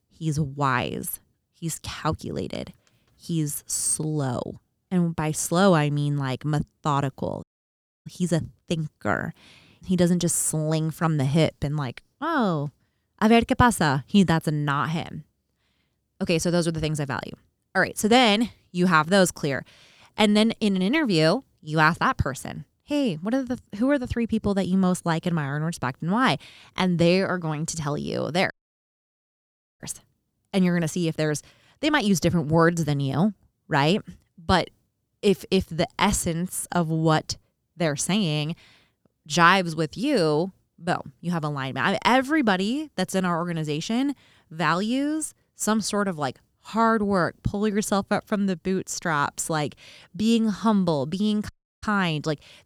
He's wise. He's calculated. He's slow. And by slow I mean like methodical. He's a thinker. He doesn't just sling from the hip and like, "Oh, a ver qué pasa." He that's not him. Okay, so those are the things I value. All right. So then you have those clear. And then in an interview, you ask that person hey, what are the, who are the three people that you most like, admire, and respect, and why? And they are going to tell you theirs. And you're going to see if there's, they might use different words than you, right? But if, if the essence of what they're saying jives with you, boom, you have a line. Everybody that's in our organization values some sort of like Hard work, pull yourself up from the bootstraps. Like being humble, being kind. Like